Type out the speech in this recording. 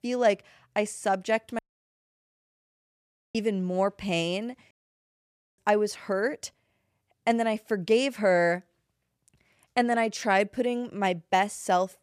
like I subject myself even more pain I was hurt. And then I forgave her. And then I tried putting my best self